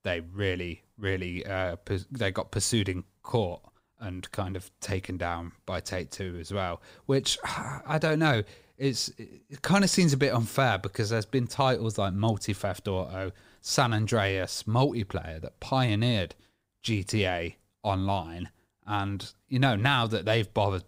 they really, really uh, they got pursued in court and kind of taken down by Take Two as well. Which I don't know. It's, it kind of seems a bit unfair because there's been titles like Multi-Theft Auto, San Andreas, Multiplayer that pioneered GTA online. And, you know, now that they've bothered